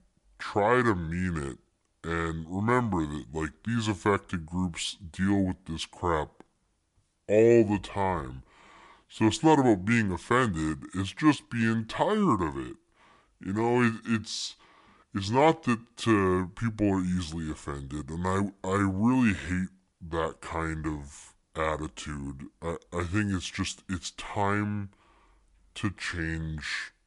Try to mean it and remember that like these affected groups deal with this crap all the time. So it's not about being offended, it's just being tired of it. You know, it, it's it's not that uh, people are easily offended and I, I really hate that kind of attitude. I I think it's just it's time to change